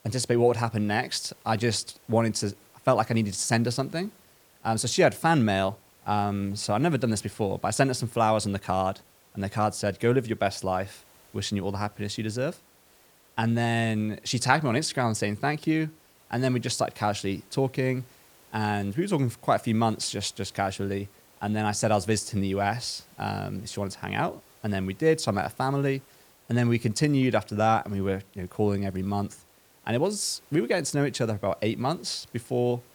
anticipate what would happen next. I just wanted to. Felt like I needed to send her something. Um, so she had fan mail, um, so I'd never done this before, but I sent her some flowers on the card, and the card said, "Go live your best life, wishing you all the happiness you deserve." And then she tagged me on Instagram saying, "Thank you." And then we just started casually talking. and we were talking for quite a few months, just, just casually, and then I said I was visiting the U.S um, if she wanted to hang out, and then we did, so I met her family. and then we continued after that, and we were you know, calling every month. And it was we were getting to know each other about eight months before